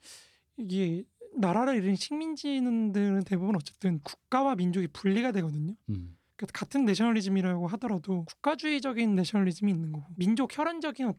이게 나라를 이룬 식민지인들은 대부분 어쨌든 국가와 민족이 분리가 되거든요. 음. 그니까 같은 내셔널리즘이라고 하더라도 국가주의적인 내셔널리즘이 있는 거고 민족혈안적인